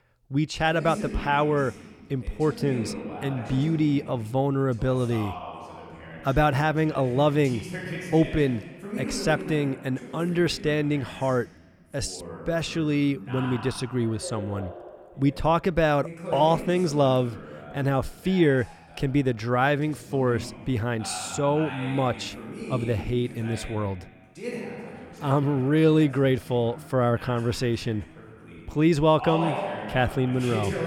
We chat about the power, importance, and beauty of vulnerability, about having a loving, open, accepting, and understanding heart, especially when we disagree with someone. We talk about all things love. And how fear can be the driving force behind so much of the hate in this world. I'm really grateful for our conversation. Please welcome Kathleen Monroe.